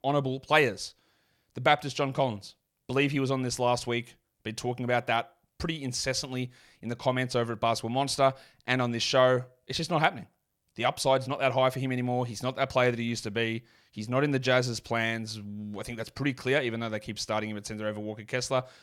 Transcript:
players. The Baptist, John Collins believe he was on this last week. Been talking about that pretty incessantly in the comments over at Basketball Monster and on this show. It's just not happening. The upside's not that high for him anymore. He's not that player that he used to be. He's not in the Jazz's plans. I think that's pretty clear, even though they keep starting him at center over Walker Kessler